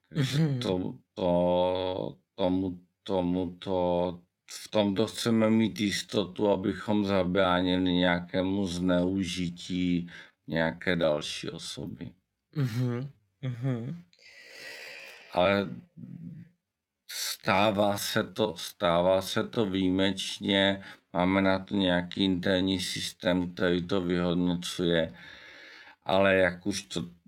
To, to, tomu, tomuto, v tomto chceme mít jistotu, abychom zabránili nějakému zneužití nějaké další osoby. Uh-huh. Ale stává se, to, stává se to výjimečně, máme na to nějaký interní systém, který to vyhodnocuje, ale jak už to,